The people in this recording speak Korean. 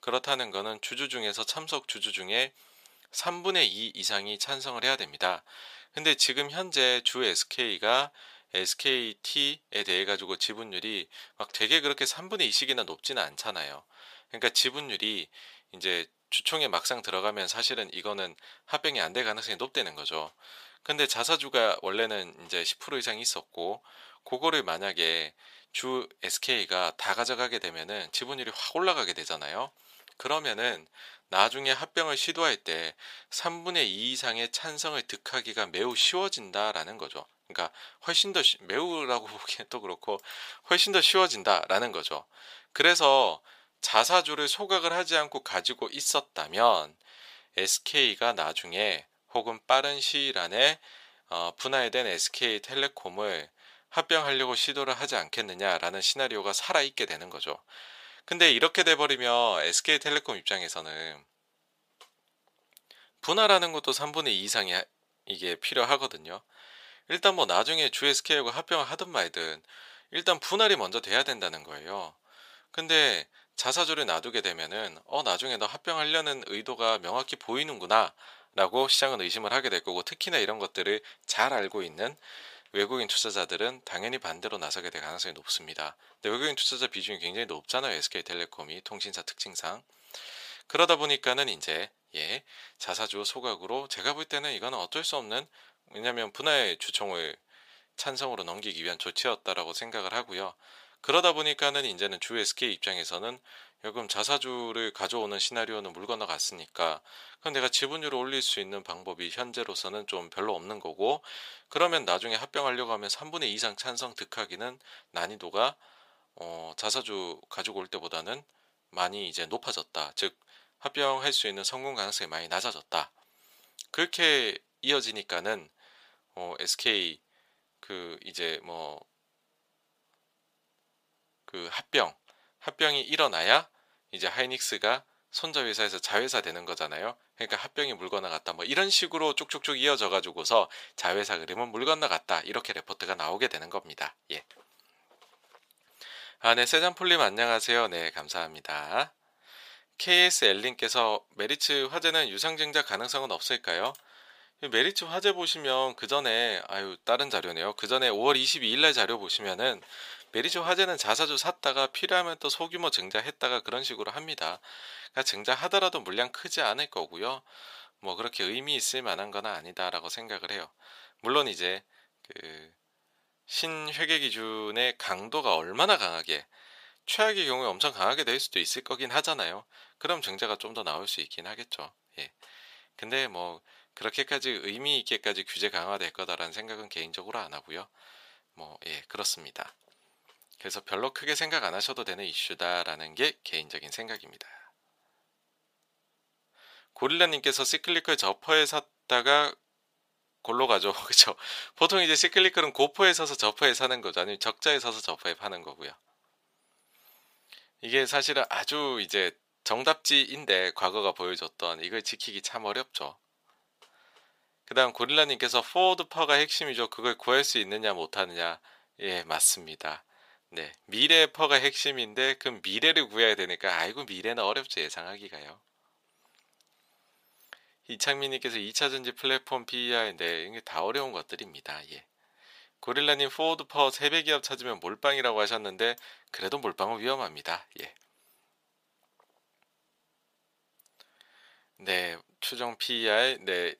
그렇다는 거는 주주 중에서 참석 주주 중에 3분의 2 이상이 찬성을 해야 됩니다. 근데 지금 현재 주 SK가 SKT에 대해 가지고 지분율이 막 되게 그렇게 3분의 2씩이나 높지는 않잖아요. 그러니까 지분율이 이제 주총에 막상 들어가면 사실은 이거는 합병이 안될 가능성이 높다는 거죠. 근데 자사주가 원래는 이제 10% 이상 있었고 그거를 만약에 주 SK가 다 가져가게 되면은 지분율이 확 올라가게 되잖아요. 그러면은 나중에 합병을 시도할 때 3분의 2 이상의 찬성을 득하기가 매우 쉬워진다라는 거죠. 그러니까 훨씬 더, 쉬, 매우라고 보기엔 또 그렇고 훨씬 더 쉬워진다라는 거죠. 그래서 자사주를 소각을 하지 않고 가지고 있었다면 SK가 나중에 혹은 빠른 시일 안에 분할된 SK텔레콤을 합병하려고 시도를 하지 않겠느냐라는 시나리오가 살아있게 되는 거죠. 근데 이렇게 돼버리면 sk 텔레콤 입장에서는 분할하는 것도 3분의 2 이상이 이게 필요하거든요. 일단 뭐 나중에 주 sk하고 합병을 하든 말든 일단 분할이 먼저 돼야 된다는 거예요. 근데 자사조를 놔두게 되면은 어 나중에 너 합병하려는 의도가 명확히 보이는구나라고 시장은 의심을 하게 될 거고 특히나 이런 것들을 잘 알고 있는 외국인 투자자들은 당연히 반대로 나서게 될 가능성이 높습니다. 근데 외국인 투자자 비중이 굉장히 높잖아요. SK텔레콤이 통신사 특징상. 그러다 보니까는 이제, 예, 자사주 소각으로 제가 볼 때는 이건 어쩔 수 없는, 왜냐면 하 분할 주총을 찬성으로 넘기기 위한 조치였다라고 생각을 하고요. 그러다 보니까는 이제는 주 SK 입장에서는 조금 자사주를 가져오는 시나리오는 물건을 갔으니까, 그럼 내가 지분율을 올릴 수 있는 방법이 현재로서는 좀 별로 없는 거고, 그러면 나중에 합병하려고 하면 3분의 2 이상 찬성 득하기는 난이도가 어 자사주 가지고 올 때보다는 많이 이제 높아졌다. 즉, 합병할 수 있는 성공 가능성이 많이 낮아졌다. 그렇게 이어지니까는 어 SK 그 이제 뭐그 합병, 합병이 일어나야 이제 하이닉스가 손자회사에서 자회사 되는 거잖아요. 그러니까 합병이 물건나갔다, 뭐 이런 식으로 쭉쭉쭉 이어져가지고서 자회사 그림은 물건나갔다 이렇게 레포트가 나오게 되는 겁니다. 예. 아 네, 세잔 폴님 안녕하세요. 네, 감사합니다. KS 엘링께서 메리츠 화재는 유상증자 가능성은 없을까요? 메리츠 화재 보시면 그 전에 아유 다른 자료네요. 그 전에 5월 22일날 자료 보시면은 메리츠 화재는 자사주 샀다가 필요하면 또 소규모 증자 했다가 그런 식으로 합니다. 그러니까 증자 하더라도 물량 크지 않을 거고요. 뭐, 그렇게 의미있을 만한 건 아니다라고 생각을 해요. 물론, 이제, 그, 신회계 기준의 강도가 얼마나 강하게, 최악의 경우에 엄청 강하게 될 수도 있을 거긴 하잖아요. 그럼 증자가 좀더 나올 수 있긴 하겠죠. 예. 근데, 뭐, 그렇게까지 의미있게까지 규제 강화될 거다라는 생각은 개인적으로 안 하고요. 뭐, 예, 그렇습니다. 그래서 별로 크게 생각 안 하셔도 되는 이슈다라는 게 개인적인 생각입니다. 고릴라님께서 시클리컬 저퍼에 샀다가 골로 가죠, 그렇죠? 보통 이제 시클리컬은 고퍼에 서서 저퍼에 사는 거죠, 아니면 적자에 서서 저퍼에 파는 거고요. 이게 사실은 아주 이제 정답지인데 과거가 보여줬던 이걸 지키기 참 어렵죠. 그다음 고릴라님께서 포워드 퍼가 핵심이죠. 그걸 구할 수 있느냐 못하느냐, 예 맞습니다. 네 미래 퍼가 핵심인데 그 미래를 구해야 되니까 아이고 미래는 어렵죠 예상하기가요. 이창민님께서 2차전지 플랫폼 p e r 네 이게 다 어려운 것들입니다. 예. 고릴라님 포워드 파워 세배 기업 찾으면 몰빵이라고 하셨는데 그래도 몰빵은 위험합니다. 예. 네 추정 PER 네